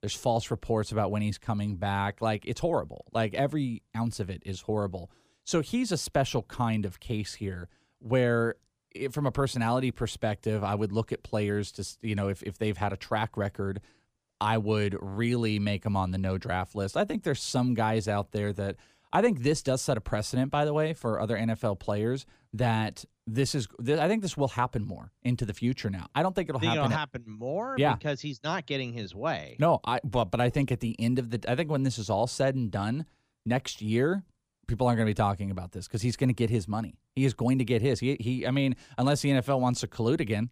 There's false reports about when he's coming back. Like, it's horrible. Like, every ounce of it is horrible. So he's a special kind of case here where, it, from a personality perspective i would look at players to, you know if, if they've had a track record i would really make them on the no draft list i think there's some guys out there that i think this does set a precedent by the way for other nfl players that this is th- i think this will happen more into the future now i don't think it'll, think happen, it'll at, happen more yeah. because he's not getting his way no i but, but i think at the end of the i think when this is all said and done next year People aren't going to be talking about this because he's going to get his money. He is going to get his. He, he, I mean, unless the NFL wants to collude again,